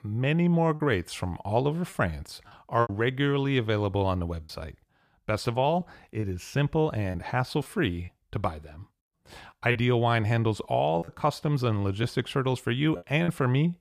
many more greats from all over France, are regularly available on the website. Best of all, it is simple and hassle free to buy them. Ideal Wine handles all the customs and logistics hurdles for you and for me.